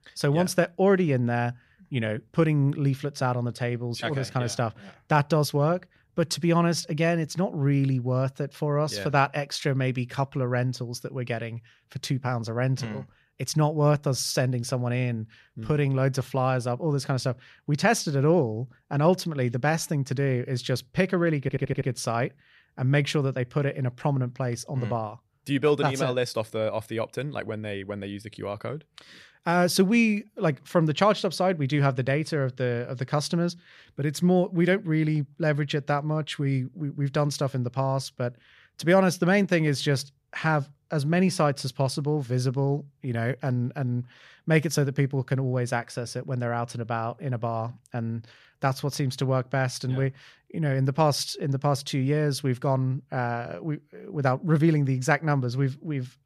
so yeah. once they're already in there you know putting leaflets out on the tables okay. all this kind yeah. of stuff that does work but to be honest, again, it's not really worth it for us yeah. for that extra maybe couple of rentals that we're getting for two pounds a rental. Mm. It's not worth us sending someone in, mm. putting loads of flyers up, all this kind of stuff. We tested it all. And ultimately the best thing to do is just pick a really good site and make sure that they put it in a prominent place on mm. the bar. Do you build an That's email it. list off the off the opt-in, like when they when they use the QR code? Uh, so we like from the charge up side, we do have the data of the of the customers, but it's more we don't really leverage it that much. we, we we've done stuff in the past, but to be honest, the main thing is just have as many sites as possible visible, you know, and and make it so that people can always access it when they're out and about in a bar, and that's what seems to work best. And yeah. we, you know, in the past in the past two years, we've gone, uh, we without revealing the exact numbers, we've we've